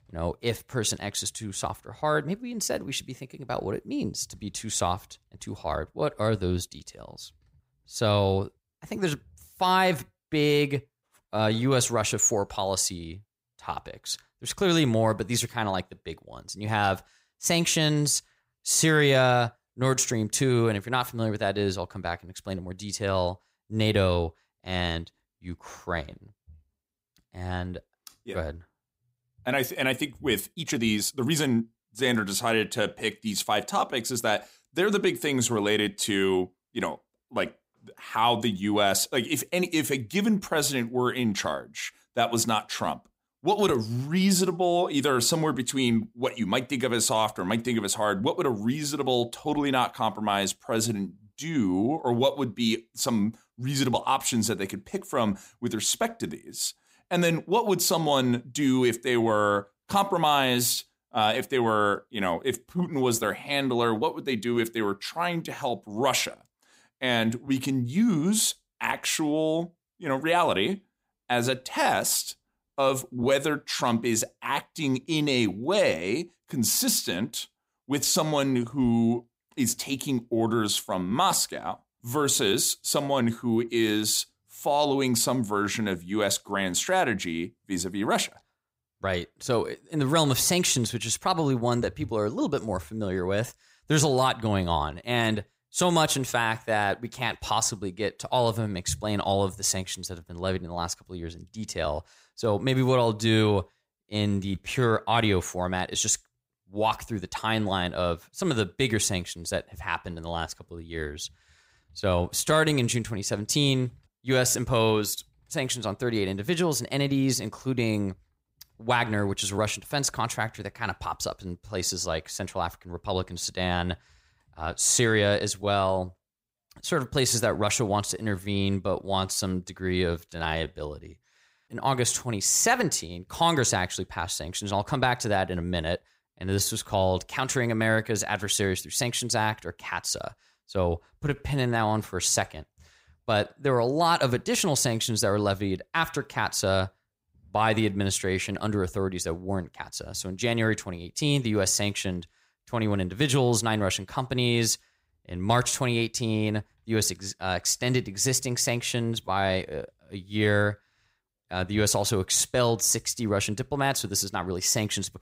you know, if person X is too soft or hard, maybe instead we should be thinking about what it means to be too soft and too hard. What are those details? So I think there's five big uh, U.S. Russia foreign policy topics. There's clearly more, but these are kind of like the big ones. And you have sanctions, Syria, Nord Stream two, and if you're not familiar with that is, I'll come back and explain in more detail. NATO and Ukraine, and yeah, Go ahead. and I th- and I think with each of these, the reason Xander decided to pick these five topics is that they're the big things related to you know like how the U.S. like if any if a given president were in charge that was not Trump, what would a reasonable either somewhere between what you might think of as soft or might think of as hard, what would a reasonable totally not compromised president do, or what would be some reasonable options that they could pick from with respect to these. And then, what would someone do if they were compromised? Uh, if they were, you know, if Putin was their handler, what would they do if they were trying to help Russia? And we can use actual, you know, reality as a test of whether Trump is acting in a way consistent with someone who is taking orders from Moscow versus someone who is. Following some version of US grand strategy vis a vis Russia. Right. So, in the realm of sanctions, which is probably one that people are a little bit more familiar with, there's a lot going on. And so much, in fact, that we can't possibly get to all of them, explain all of the sanctions that have been levied in the last couple of years in detail. So, maybe what I'll do in the pure audio format is just walk through the timeline of some of the bigger sanctions that have happened in the last couple of years. So, starting in June 2017, US imposed sanctions on 38 individuals and entities, including Wagner, which is a Russian defense contractor that kind of pops up in places like Central African Republic and Sudan, uh, Syria as well, sort of places that Russia wants to intervene but wants some degree of deniability. In August 2017, Congress actually passed sanctions. And I'll come back to that in a minute. And this was called Countering America's Adversaries Through Sanctions Act or CATSA. So put a pin in that one for a second. But there were a lot of additional sanctions that were levied after Katza by the administration under authorities that weren't Katza. So in January 2018, the US sanctioned 21 individuals, nine Russian companies. In March 2018, the US ex- uh, extended existing sanctions by a, a year. Uh, the US also expelled 60 Russian diplomats. So this is not really sanctions, but